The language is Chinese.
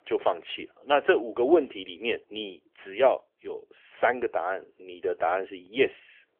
就放弃了。那这五个问题里面，你只要有三个答案，你的答案是 yes。